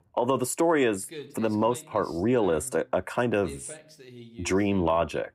although the story is for the most part realist, a kind of dream